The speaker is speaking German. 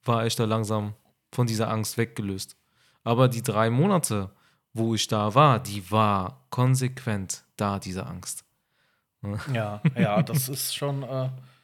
war ich da langsam von dieser Angst weggelöst. Aber die drei Monate, wo ich da war, die war konsequent da, diese Angst. Ja, ja, das ist schon,